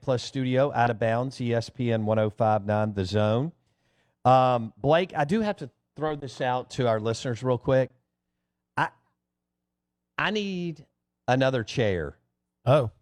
plus studio out of bounds espn 1059 the zone um blake i do have to throw this out to our listeners real quick i i need another chair oh